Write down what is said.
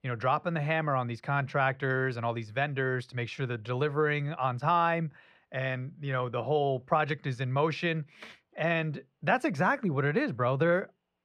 know, dropping the hammer on these contractors and all these vendors to make sure they're delivering on time and, you know, the whole project is in motion. And that's exactly what it is, bro.